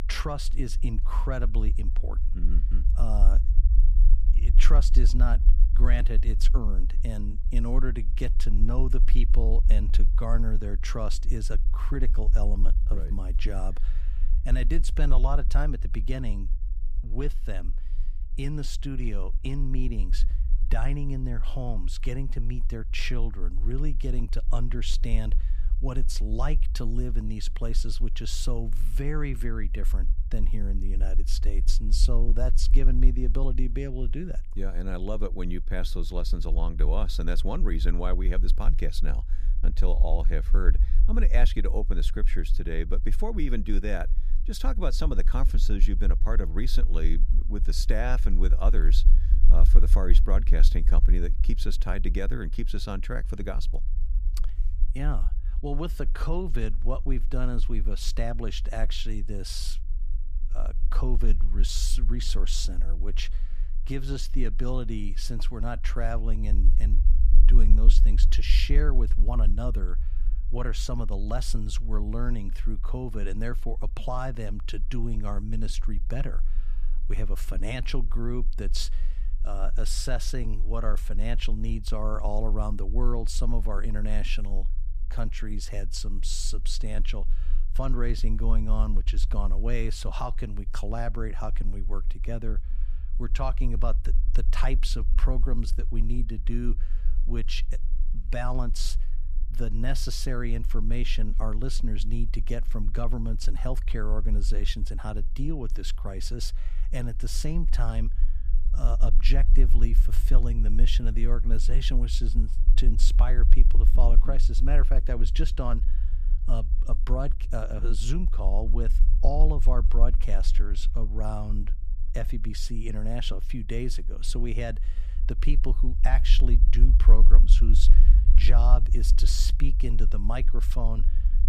trust is incredibly important. Mm-hmm. Uh, it, trust is not granted; it's earned, and in order to get to know the people and to garner their trust, is a critical element of right. my job. And I did spend a lot of time at the beginning with them in the studio, in meetings, dining in their homes, getting to meet their children, really getting to understand what it's like to live in these places, which is so very, very different. Than here in the United States. And so that's given me the ability to be able to do that. Yeah. And I love it when you pass those lessons along to us. And that's one reason why we have this podcast now until all have heard. I'm going to ask you to open the scriptures today. But before we even do that, just talk about some of the conferences you've been a part of recently with the staff and with others uh, for the Far East Broadcasting Company that keeps us tied together and keeps us on track for the gospel. Yeah. Well, with the COVID, what we've done is we've established actually this. Uh, COVID res- Resource Center, which gives us the ability, since we're not traveling and, and doing those things, to share with one another what are some of the lessons we're learning through COVID and therefore apply them to doing our ministry better. We have a financial group that's uh, assessing what our financial needs are all around the world, some of our international. Countries had some substantial fundraising going on, which has gone away. So, how can we collaborate? How can we work together? We're talking about the, the types of programs that we need to do, which balance the necessary information our listeners need to get from governments and healthcare organizations and how to deal with this crisis. And at the same time, uh, objectively fulfilling the mission of the organization, which is in, to inspire people to follow mm-hmm. Christ. As a matter of fact, I was just on a, a, broad, uh, a Zoom call with all of our broadcasters around FEBC International a few days ago. So we had the people who actually do programs, whose job is to speak into the microphone,